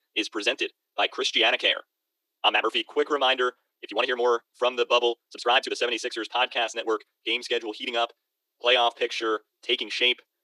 is presented by Christiana Care. I'm Matt Murphy. Quick reminder if you want to hear more from the bubble subscribe to the 76ers podcast network game schedule heating up playoff picture taking shape